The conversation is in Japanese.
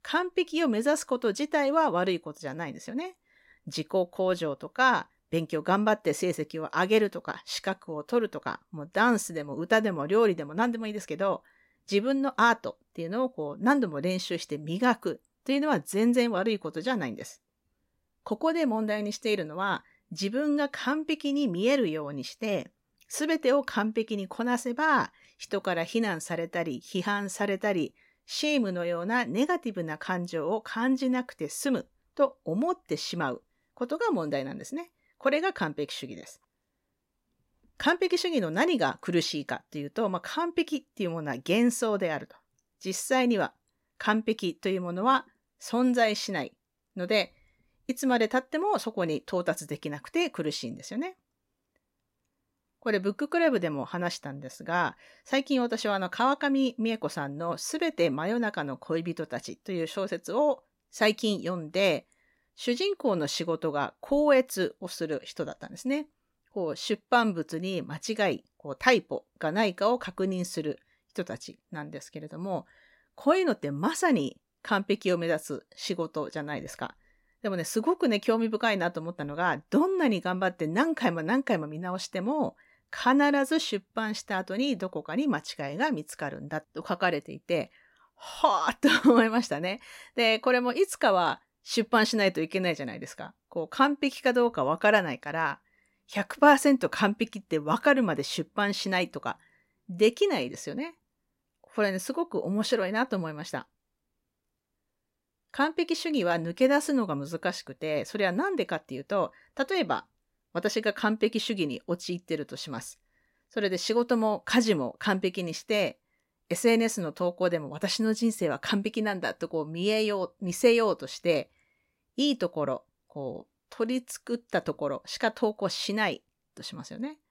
完璧を目指すこと自体は悪いことじゃないんですよね。自己向上とか、勉強頑張って成績を上げるとか、資格を取るとか、もうダンスでも歌でも料理でも何でもいいですけど、自分のアートっていうのをこう何度も練習して磨くというのは全然悪いことじゃないんです。ここで問題にしているのは自分が完璧に見えるようにして全てを完璧にこなせば人から非難されたり批判されたりシェームのようなネガティブな感情を感じなくて済むと思ってしまうことが問題なんですね。これが完璧主義です。完璧主義の何が苦しいかというと、まあ、完璧っていうものは幻想であると。実際には完璧というものは存在しないので、いつまで経ってもそこに到達できなくて苦しいんですよね。これ、ブッククラブでも話したんですが、最近私はあの川上美恵子さんの全て真夜中の恋人たちという小説を最近読んで、主人公の仕事が光悦をする人だったんですね。こう、出版物に間違い、こう、タイプがないかを確認する人たちなんですけれども、こういうのってまさに完璧を目指す仕事じゃないですか。でもね、すごくね、興味深いなと思ったのが、どんなに頑張って何回も何回も見直しても、必ず出版した後にどこかに間違いが見つかるんだと書かれていて、はぁーっと思いましたね。で、これもいつかは出版しないといけないじゃないですか。こう、完璧かどうかわからないから、100% 100%完璧ってわかるまで出版しないとか、できないですよね。これね、すごく面白いなと思いました。完璧主義は抜け出すのが難しくて、それはなんでかっていうと、例えば、私が完璧主義に陥ってるとします。それで仕事も家事も完璧にして、SNS の投稿でも私の人生は完璧なんだとこう見えよう、見せようとして、いいところ、こう、取り作ったところしか投稿しないとしますよね